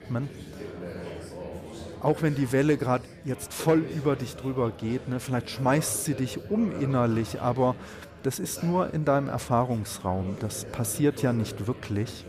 Auch wenn die Welle gerade jetzt voll über dich drüber geht, ne, vielleicht schmeißt sie dich um innerlich, aber das ist nur in deinem Erfahrungsraum. Das passiert ja nicht wirklich,